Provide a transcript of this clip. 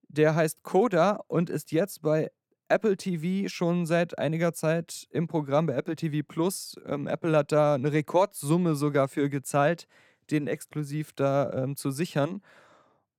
Der heißt Coda und ist jetzt bei Apple TV schon seit einiger Zeit im Programm, bei Apple TV Plus. Ähm, Apple hat da eine Rekordsumme sogar für gezahlt, den exklusiv da ähm, zu sichern.